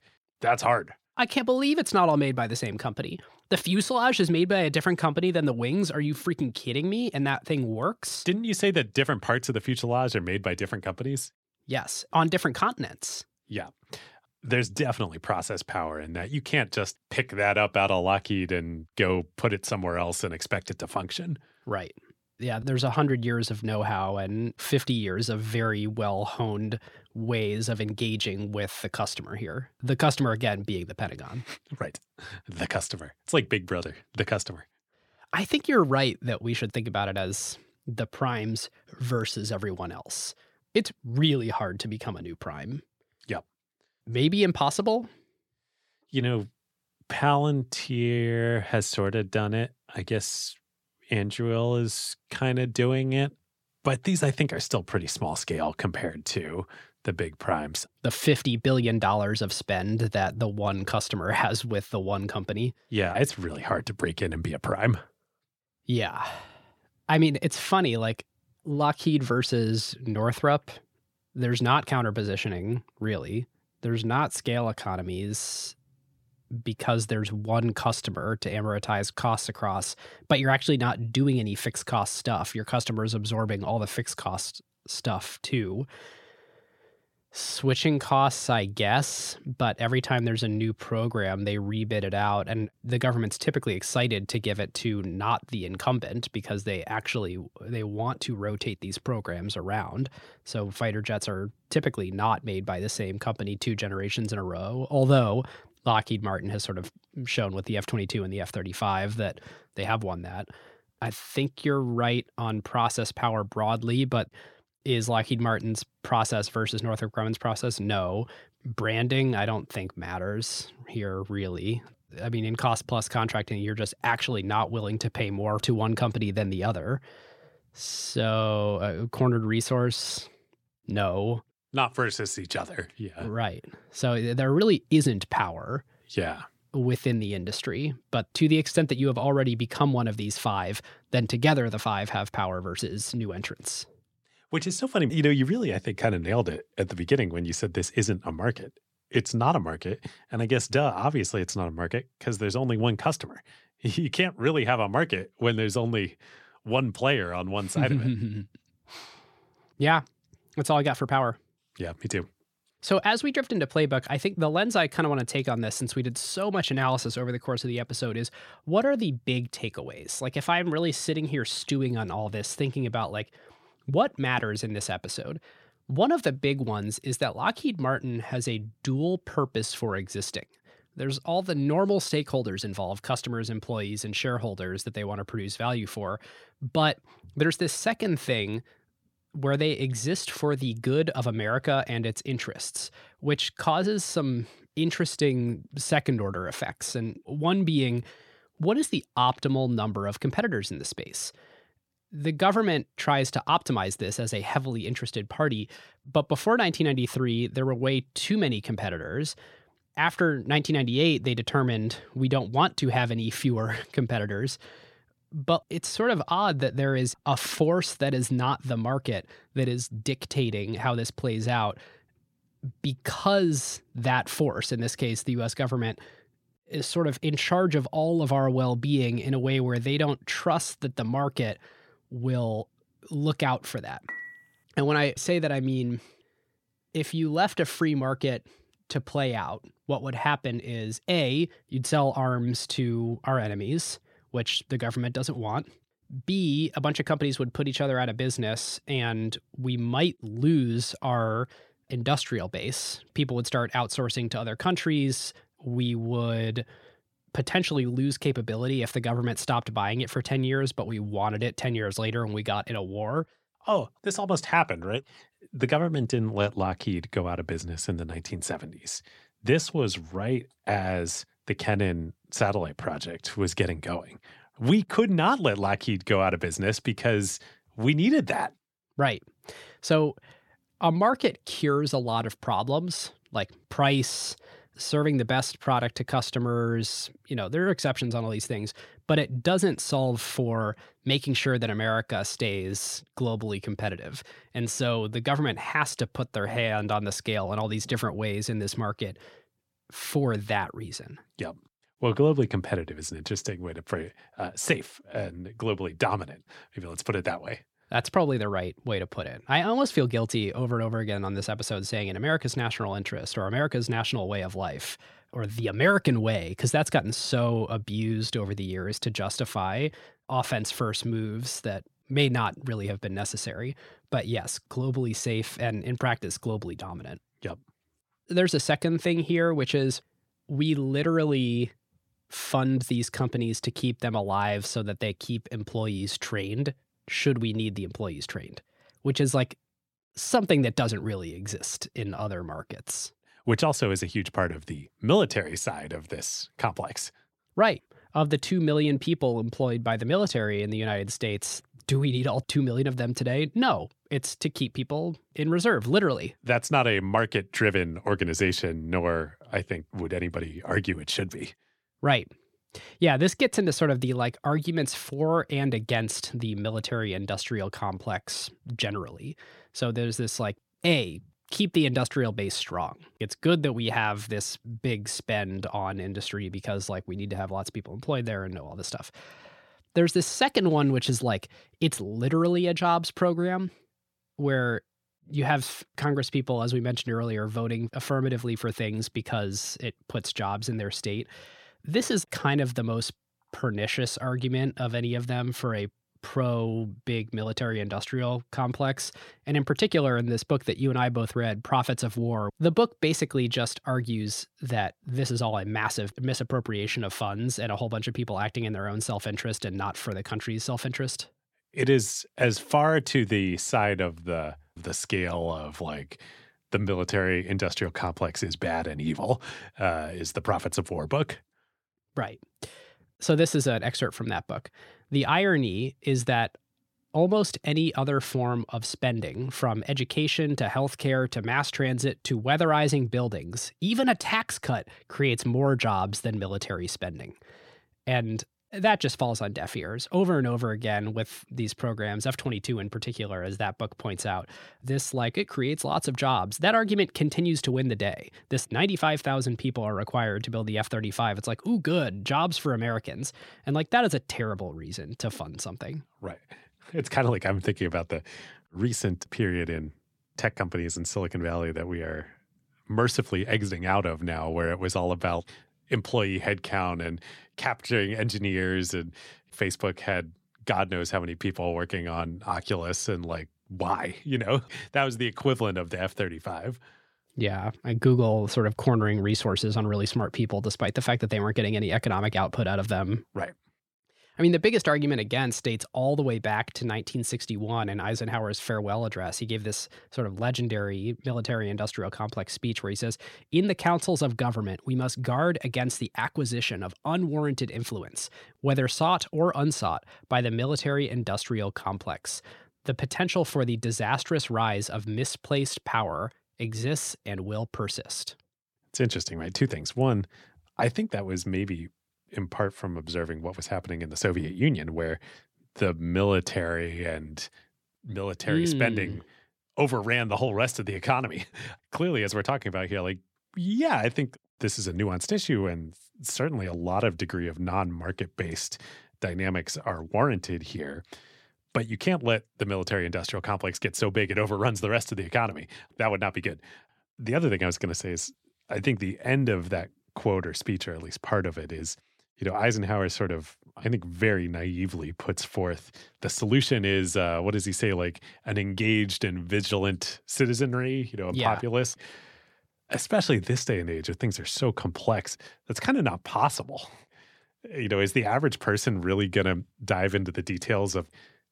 that's hard. I can't believe it's not all made by the same company. The fuselage is made by a different company than the wings. Are you freaking kidding me? And that thing works? Didn't you say that different parts of the fuselage are made by different companies? Yes, on different continents. Yeah. There's definitely process power in that. You can't just pick that up out of Lockheed and go put it somewhere else and expect it to function. Right. Yeah, there's 100 years of know-how and 50 years of very well-honed ways of engaging with the customer here. The customer again being the Pentagon. Right. The customer. It's like Big Brother, the customer. I think you're right that we should think about it as the primes versus everyone else. It's really hard to become a new prime. Yep. Maybe impossible. You know, Palantir has sort of done it, I guess. Andrew is kind of doing it, but these I think are still pretty small scale compared to the big primes. The $50 billion of spend that the one customer has with the one company. Yeah, it's really hard to break in and be a prime. Yeah. I mean, it's funny like Lockheed versus Northrop, there's not counter positioning, really, there's not scale economies because there's one customer to amortize costs across but you're actually not doing any fixed cost stuff your customers absorbing all the fixed cost stuff too switching costs i guess but every time there's a new program they rebid it out and the government's typically excited to give it to not the incumbent because they actually they want to rotate these programs around so fighter jets are typically not made by the same company two generations in a row although Lockheed Martin has sort of shown with the F 22 and the F 35 that they have won that. I think you're right on process power broadly, but is Lockheed Martin's process versus Northrop Grumman's process? No. Branding, I don't think matters here really. I mean, in cost plus contracting, you're just actually not willing to pay more to one company than the other. So, a uh, cornered resource? No. Not versus each other, yeah, right. So there really isn't power, yeah, within the industry, but to the extent that you have already become one of these five, then together the five have power versus new entrants. which is so funny. you know, you really, I think, kind of nailed it at the beginning when you said this isn't a market. It's not a market. and I guess duh, obviously it's not a market because there's only one customer. You can't really have a market when there's only one player on one side of it Yeah, that's all I got for power. Yeah, me too. So as we drift into playbook, I think the lens I kind of want to take on this since we did so much analysis over the course of the episode is what are the big takeaways? Like if I'm really sitting here stewing on all this thinking about like what matters in this episode? One of the big ones is that Lockheed Martin has a dual purpose for existing. There's all the normal stakeholders involved, customers, employees, and shareholders that they want to produce value for, but there's this second thing where they exist for the good of America and its interests, which causes some interesting second order effects. And one being, what is the optimal number of competitors in the space? The government tries to optimize this as a heavily interested party, but before 1993, there were way too many competitors. After 1998, they determined we don't want to have any fewer competitors. But it's sort of odd that there is a force that is not the market that is dictating how this plays out because that force, in this case, the US government, is sort of in charge of all of our well being in a way where they don't trust that the market will look out for that. And when I say that, I mean if you left a free market to play out, what would happen is A, you'd sell arms to our enemies which the government doesn't want b a bunch of companies would put each other out of business and we might lose our industrial base people would start outsourcing to other countries we would potentially lose capability if the government stopped buying it for 10 years but we wanted it 10 years later and we got in a war oh this almost happened right the government didn't let lockheed go out of business in the 1970s this was right as the kenan Satellite project was getting going. We could not let Lockheed go out of business because we needed that. Right. So, a market cures a lot of problems like price, serving the best product to customers. You know, there are exceptions on all these things, but it doesn't solve for making sure that America stays globally competitive. And so, the government has to put their hand on the scale in all these different ways in this market for that reason. Yep. Well, globally competitive is an interesting way to pray, uh, safe and globally dominant. Maybe let's put it that way. That's probably the right way to put it. I almost feel guilty over and over again on this episode saying "in America's national interest" or "America's national way of life" or "the American way" because that's gotten so abused over the years to justify offense-first moves that may not really have been necessary. But yes, globally safe and in practice, globally dominant. Yep. There's a second thing here, which is we literally. Fund these companies to keep them alive so that they keep employees trained. Should we need the employees trained, which is like something that doesn't really exist in other markets. Which also is a huge part of the military side of this complex. Right. Of the 2 million people employed by the military in the United States, do we need all 2 million of them today? No. It's to keep people in reserve, literally. That's not a market driven organization, nor I think would anybody argue it should be. Right. Yeah. This gets into sort of the like arguments for and against the military industrial complex generally. So there's this like, A, keep the industrial base strong. It's good that we have this big spend on industry because like we need to have lots of people employed there and know all this stuff. There's this second one, which is like, it's literally a jobs program where you have Congress people, as we mentioned earlier, voting affirmatively for things because it puts jobs in their state this is kind of the most pernicious argument of any of them for a pro-big military-industrial complex and in particular in this book that you and i both read, prophets of war. the book basically just argues that this is all a massive misappropriation of funds and a whole bunch of people acting in their own self-interest and not for the country's self-interest. it is as far to the side of the, the scale of like the military-industrial complex is bad and evil uh, is the prophets of war book. Right. So this is an excerpt from that book. The irony is that almost any other form of spending, from education to healthcare to mass transit to weatherizing buildings, even a tax cut creates more jobs than military spending. And that just falls on deaf ears over and over again with these programs, F 22 in particular, as that book points out. This, like, it creates lots of jobs. That argument continues to win the day. This 95,000 people are required to build the F 35. It's like, ooh, good, jobs for Americans. And, like, that is a terrible reason to fund something. Right. It's kind of like I'm thinking about the recent period in tech companies in Silicon Valley that we are mercifully exiting out of now, where it was all about employee headcount and capturing engineers and facebook had god knows how many people working on oculus and like why you know that was the equivalent of the f35 yeah I google sort of cornering resources on really smart people despite the fact that they weren't getting any economic output out of them right i mean the biggest argument against dates all the way back to 1961 in eisenhower's farewell address he gave this sort of legendary military-industrial complex speech where he says in the councils of government we must guard against the acquisition of unwarranted influence whether sought or unsought by the military-industrial complex the potential for the disastrous rise of misplaced power exists and will persist it's interesting right two things one i think that was maybe in part from observing what was happening in the Soviet Union, where the military and military mm. spending overran the whole rest of the economy. Clearly, as we're talking about here, like, yeah, I think this is a nuanced issue, and certainly a lot of degree of non market based dynamics are warranted here. But you can't let the military industrial complex get so big it overruns the rest of the economy. That would not be good. The other thing I was going to say is I think the end of that quote or speech, or at least part of it, is. You know, Eisenhower sort of, I think, very naively puts forth the solution is uh, what does he say? Like an engaged and vigilant citizenry. You know, a yeah. populace. Especially this day and age, where things are so complex, that's kind of not possible. You know, is the average person really gonna dive into the details of